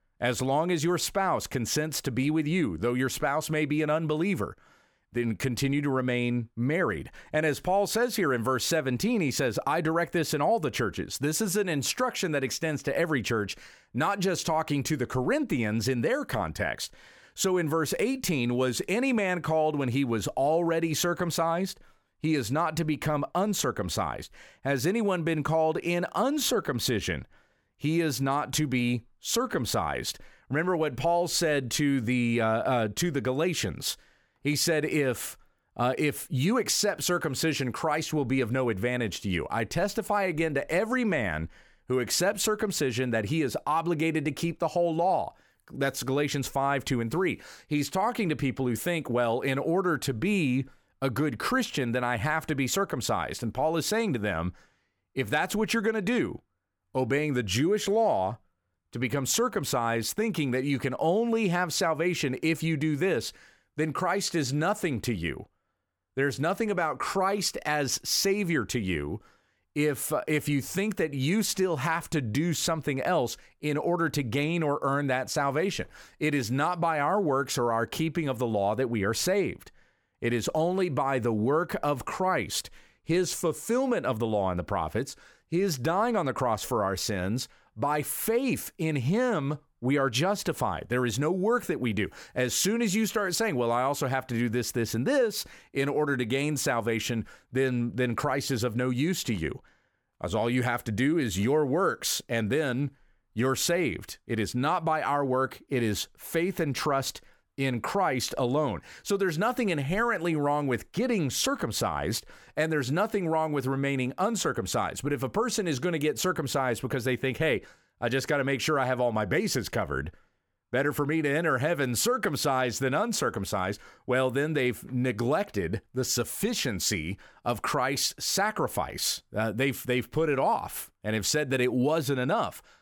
As long as your spouse consents to be with you, though your spouse may be an unbeliever, then continue to remain married. And as Paul says here in verse 17, he says, I direct this in all the churches. This is an instruction that extends to every church, not just talking to the Corinthians in their context. So in verse 18, was any man called when he was already circumcised? He is not to become uncircumcised. Has anyone been called in uncircumcision? He is not to be circumcised. Remember what Paul said to the, uh, uh, to the Galatians. He said, if, uh, if you accept circumcision, Christ will be of no advantage to you. I testify again to every man who accepts circumcision that he is obligated to keep the whole law. That's Galatians 5, 2, and 3. He's talking to people who think, well, in order to be a good Christian, then I have to be circumcised. And Paul is saying to them, if that's what you're going to do, obeying the Jewish law to become circumcised, thinking that you can only have salvation if you do this, then Christ is nothing to you. There's nothing about Christ as Savior to you. If, uh, if you think that you still have to do something else in order to gain or earn that salvation, it is not by our works or our keeping of the law that we are saved. It is only by the work of Christ, his fulfillment of the law and the prophets, his dying on the cross for our sins, by faith in him we are justified there is no work that we do as soon as you start saying well i also have to do this this and this in order to gain salvation then then Christ is of no use to you as all you have to do is your works and then you're saved it is not by our work it is faith and trust in Christ alone so there's nothing inherently wrong with getting circumcised and there's nothing wrong with remaining uncircumcised but if a person is going to get circumcised because they think hey I just got to make sure I have all my bases covered. Better for me to enter heaven circumcised than uncircumcised. Well, then they've neglected the sufficiency of Christ's sacrifice. Uh, they've, they've put it off and have said that it wasn't enough.